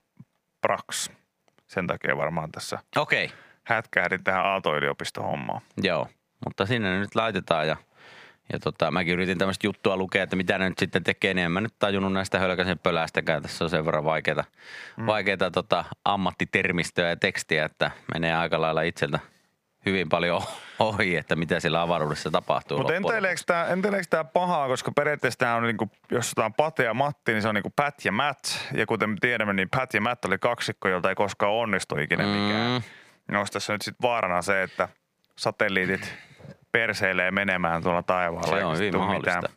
Praks. Sen takia varmaan tässä. Okei. Okay hätkähdin tähän Aalto-yliopiston hommaan. Joo, mutta sinne nyt laitetaan ja, ja tota, mäkin yritin tämmöistä juttua lukea, että mitä ne nyt sitten tekee, en mä nyt tajunnut näistä hölkäisen pölästäkään. Tässä on sen verran vaikeita mm. tota, ammattitermistöä ja tekstiä, että menee aika lailla itseltä hyvin paljon ohi, että mitä sillä avaruudessa tapahtuu. Mutta enteleekö tämä, tämä pahaa, koska periaatteessa tämä on, niin kuin, jos otetaan Pate ja Matti, niin se on niin kuin Pat ja Matt. Ja kuten tiedämme, niin Pat ja Matt oli kaksikko, jota ei koskaan onnistu ikinä mikään. Mm. No, tässä nyt sitten vaarana se, että satelliitit perseelee menemään tuolla taivaalla. Se ei ole siitä mitään.